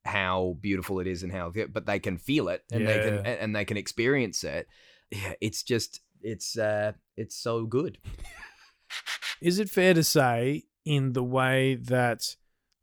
how beautiful it is and how, but they can feel it and yeah. they can, and they can experience it. Yeah. It's just, it's uh, it's so good. Is it fair to say, in the way that